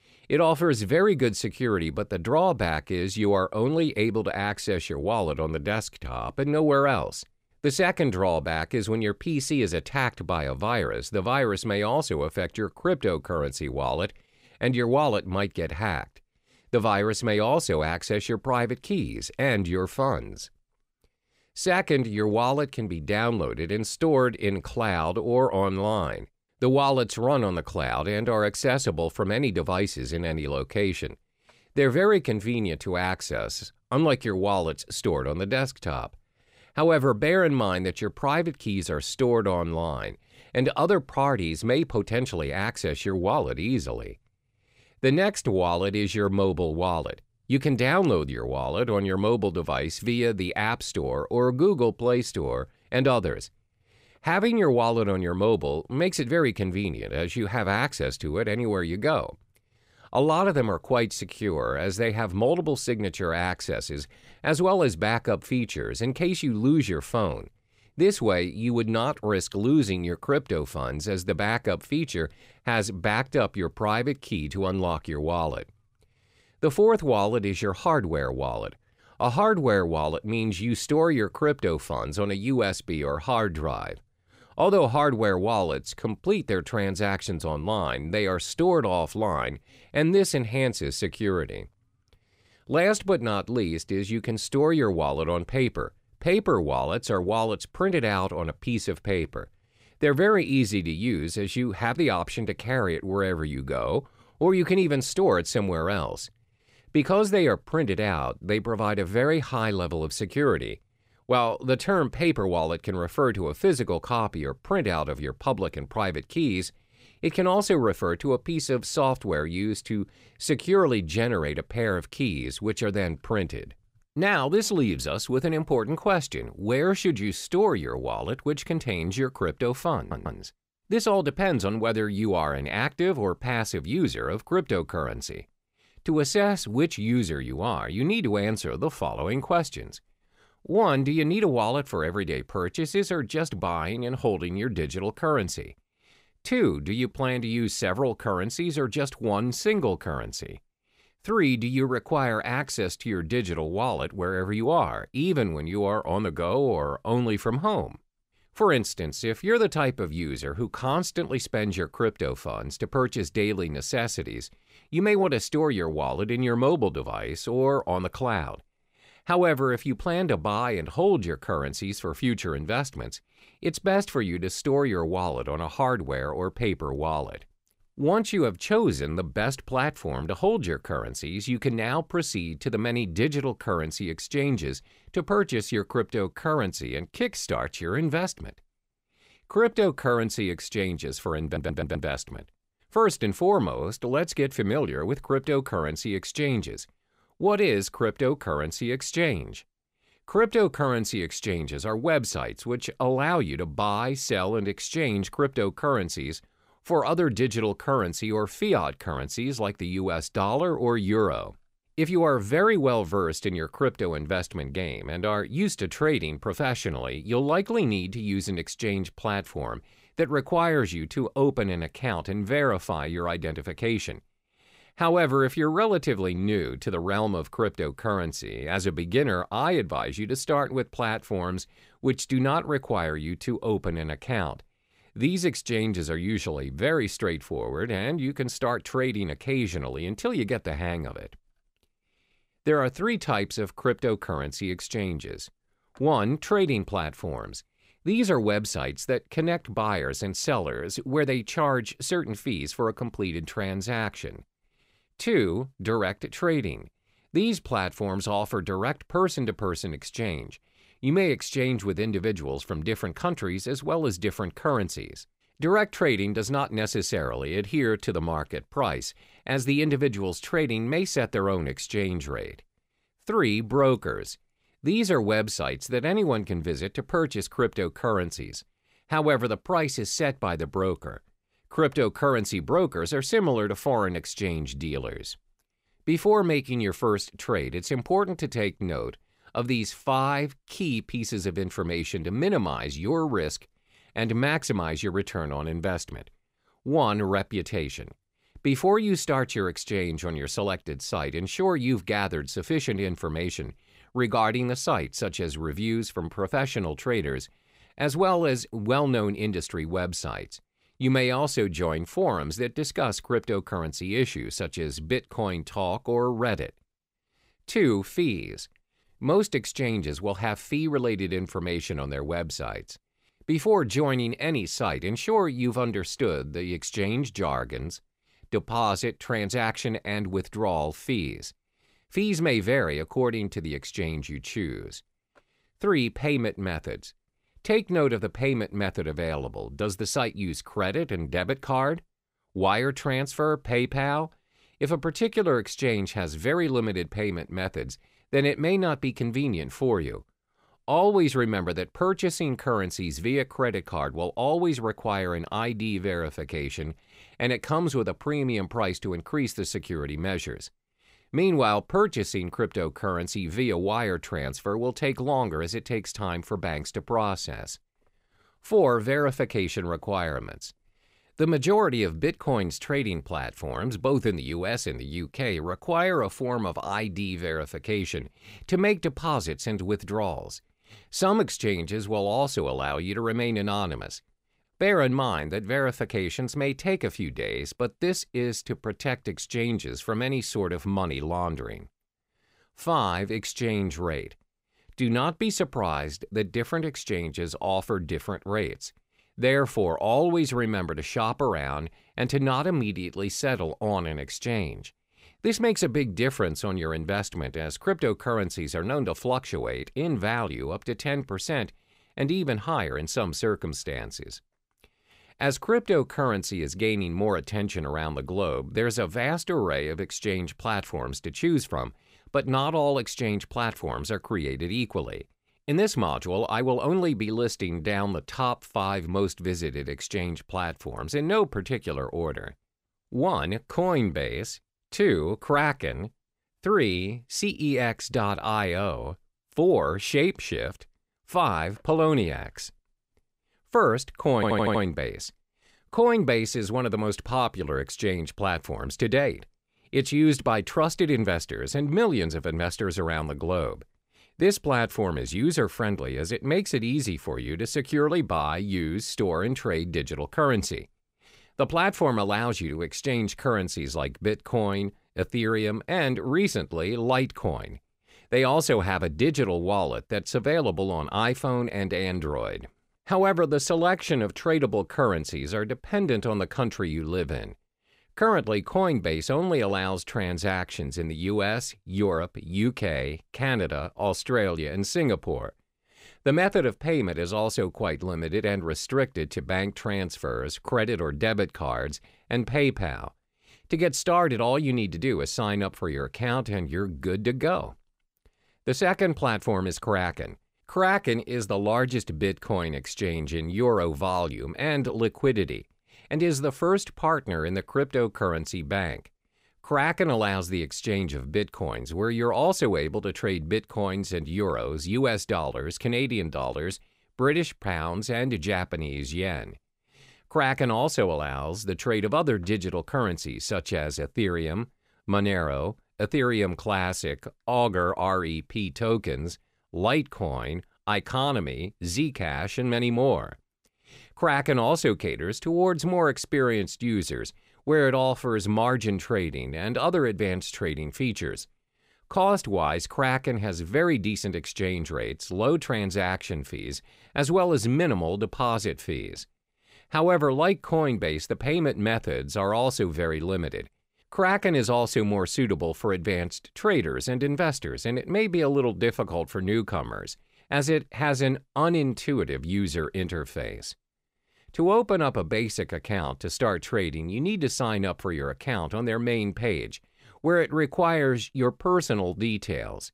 It offers very good security, but the drawback is you are only able to access your wallet on the desktop and nowhere else. The second drawback is when your PC is attacked by a virus, the virus may also affect your cryptocurrency wallet and your wallet might get hacked. The virus may also access your private keys and your funds. Second, your wallet can be downloaded and stored in cloud or online. The wallets run on the cloud and are accessible from any devices in any location. They're very convenient to access, unlike your wallets stored on the desktop. However, bear in mind that your private keys are stored online, and other parties may potentially access your wallet easily. The next wallet is your mobile wallet. You can download your wallet on your mobile device via the App Store or Google Play Store and others. Having your wallet on your mobile makes it very convenient as you have access to it anywhere you go. A lot of them are quite secure as they have multiple signature accesses as well as backup features in case you lose your phone. This way, you would not risk losing your crypto funds as the backup feature has backed up your private key to unlock your wallet. The fourth wallet is your hardware wallet. A hardware wallet means you store your crypto funds on a USB or hard drive. Although hardware wallets complete their transactions online, they are stored offline and this enhances security. Last but not least is you can store your wallet on paper. Paper wallets are wallets printed out on a piece of paper. They're very easy to use as you have the option to carry it wherever you go, or you can even store it somewhere else. Because they are printed out, they provide a very high level of security. While the term paper wallet can refer to a physical copy or printout of your public and private keys, it can also refer to a piece of software used to securely generate a pair of keys which are then printed. Now, this leaves us with an important question. Where should you store your wallet which contains your crypto funds? This all depends on whether you are an active or passive user of cryptocurrency. To assess which user you are, you need to answer the following questions 1. Do you need a wallet for everyday purchases or just buying and holding your digital currency? 2. Do you plan to use several currencies or just one single currency? 3. Do you require access to your digital wallet wherever you are, even when you are on the go or only from home? For instance, if you're the type of user who constantly spends your crypto funds to purchase daily necessities, you may want to store your wallet in your mobile device or on the cloud. However, if you plan to buy and hold your currencies for future investments, it's best for you to store your wallet on a hardware or paper wallet. Once you have chosen the best platform to hold your currencies, you can now proceed to the many digital currency exchanges to purchase your cryptocurrency and kickstart your investment. Cryptocurrency exchanges for investment. First and foremost, let's get familiar with cryptocurrency exchanges. What is cryptocurrency exchange? Cryptocurrency exchanges are websites which allow you to buy, sell and exchange cryptocurrencies. For other digital currency or fiat currencies like the US dollar or euro. If you are very well versed in your crypto investment game and are used to trading professionally, you'll likely need to use an exchange platform that requires you to open an account and verify your identification. However, if you're relatively new to the realm of cryptocurrency, as a beginner, I advise you to start with platforms which do not require you to open an account. These exchanges are usually very straightforward and you can start trading occasionally until you get the hang of it. There are three types of cryptocurrency exchanges. 1. Trading platforms These are websites that connect buyers and sellers where they charge certain fees for a completed transaction. 2. Direct trading These platforms offer direct person to person exchange. You may exchange with individuals from different countries as well as different currencies. Direct trading does not necessarily adhere to the market price, as the individuals trading may set their own exchange rate. 3. Brokers These are websites that anyone can visit to purchase cryptocurrencies. However, the price is set by the broker. Cryptocurrency brokers are similar to foreign exchange dealers. Before making your first trade, it's important to take note. Of these five key pieces of information to minimize your risk and maximize your return on investment. 1. Reputation. Before you start your exchange on your selected site, ensure you've gathered sufficient information regarding the site, such as reviews from professional traders as well as well known industry websites. You may also join forums that discuss cryptocurrency issues, such as Bitcoin Talk or Reddit. 2. Fees. Most exchanges will have fee related information on their websites. Before joining any site, ensure you've understood the exchange jargons, deposit, transaction, and withdrawal fees. Fees may vary according to the exchange you choose. 3. Payment Methods Take note of the payment method available. Does the site use credit and debit card, wire transfer, PayPal? If a particular exchange has very limited payment methods, then it may not be convenient for you. Always remember that purchasing currencies via credit card will always require an ID verification and it comes with a premium price to increase the security measures. Meanwhile, purchasing cryptocurrency via wire transfer will take longer as it takes time for banks to process. 4. Verification Requirements the majority of Bitcoin's trading platforms, both in the US and the UK, require a form of ID verification to make deposits and withdrawals. Some exchanges will also allow you to remain anonymous. Bear in mind that verifications may take a few days, but this is to protect exchanges from any sort of money laundering. 5. Exchange Rate Do not be surprised that different exchanges offer different rates. Therefore, always remember to shop around and to not immediately settle on an exchange. This makes a big difference on your investment as cryptocurrencies are known to fluctuate in value up to 10% and even higher in some circumstances. As cryptocurrency is gaining more attention around the globe, there's a vast array of exchange platforms to choose from, but not all exchange platforms are created equally. In this module, I will only be listing down the top five most visited exchange platforms in no particular order. 1. Coinbase 2. Kraken 3. CEX.io 4. Shapeshift 5. Poloniex. First, Coinbase. Coinbase is one of the most popular exchange platforms to date. It's used by trusted investors and millions of investors around the globe. This platform is user friendly as it makes it easy for you to securely buy, use, store, and trade digital currency. The platform allows you to exchange currencies like Bitcoin, Ethereum, and recently, Litecoin. They also have a digital wallet that's available on iPhone and Android. However, the selection of tradable currencies are dependent on the country you live in. Currently, Coinbase only allows transactions in the US, Europe, UK, Canada, Australia, and Singapore. The method of payment is also quite limited and restricted to bank transfers, credit or debit cards, and PayPal. To get started, all you need to do is sign up for your account and you're good to go. The second platform is Kraken. Kraken is the largest Bitcoin exchange in Euro volume and liquidity and is the first partner in the cryptocurrency bank. Kraken allows the exchange of bitcoins where you're also able to trade bitcoins and euros, US dollars, Canadian dollars, British pounds, and Japanese yen. Kraken also allows the trade of other digital currencies such as Ethereum, Monero, Ethereum Classic, Augur REP tokens, Litecoin, Iconomy, Zcash, and many more. Kraken also caters towards more experienced users, where it offers margin trading and other advanced trading features. Cost-wise, Kraken has very decent exchange rates, low transaction fees, as well as minimal deposit fees. However, like Coinbase, the payment methods are also very limited. Kraken is also more suitable for advanced traders and investors, and it may be a little difficult for newcomers. As it has an unintuitive user interface. To open up a basic account to start trading, you need to sign up for your account on their main page, where it requires your personal details.